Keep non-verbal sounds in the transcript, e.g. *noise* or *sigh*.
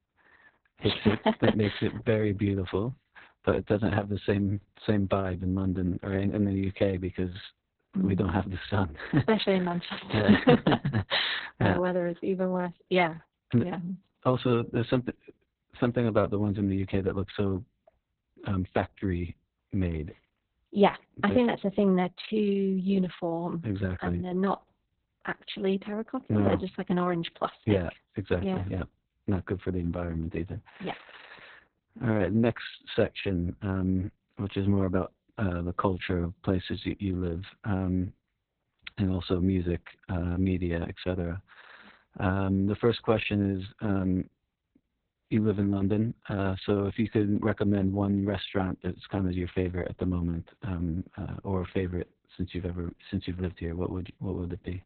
hits yeah. it that makes it very beautiful, but it doesn't have the same same vibe in London or in, in the UK because we mm. don't have the sun. Especially in Manchester. Yeah. *laughs* *laughs* yeah. Where the weather is even worse, yeah, and yeah. The, also, there's something, something about the ones in the UK that look so um, factory-made. Yeah, I think that's a the thing. They're too uniform, exactly, and they're not actually terracotta. No. They're just like an orange plastic. Yeah, exactly. Yeah. yeah, not good for the environment either. Yeah. All right, next section, um, which is more about uh, the culture of places you, you live, um, and also music, uh, media, etc. Um, the first question is. Um, you live in London uh, so if you could recommend one restaurant that's kind of your favorite at the moment um, uh, or favorite since you've ever since you've lived here what would you, what would it be